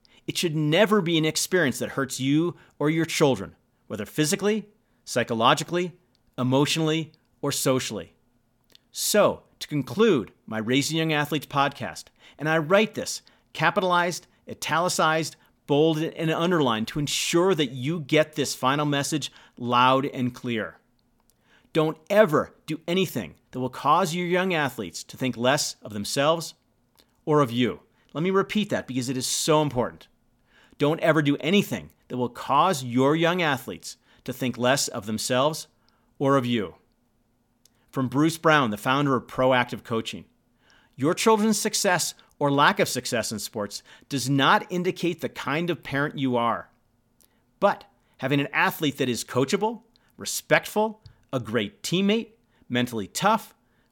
It should never be an experience that hurts you or your children, whether physically, psychologically, emotionally, or socially. So, to conclude my Raising Young Athletes podcast, and i write this capitalized italicized bolded and underlined to ensure that you get this final message loud and clear don't ever do anything that will cause your young athletes to think less of themselves or of you let me repeat that because it is so important don't ever do anything that will cause your young athletes to think less of themselves or of you from bruce brown the founder of proactive coaching your children's success or lack of success in sports does not indicate the kind of parent you are. But having an athlete that is coachable, respectful, a great teammate, mentally tough,